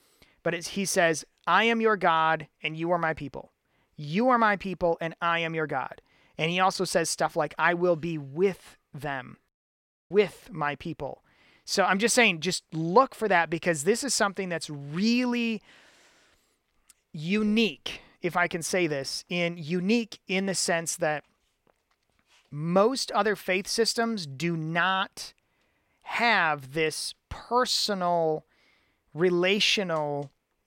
But it's, he says, I am your God and you are my people. You are my people and I am your God. And he also says stuff like, I will be with them, with my people. So I'm just saying just look for that because this is something that's really unique if I can say this in unique in the sense that most other faith systems do not have this personal relational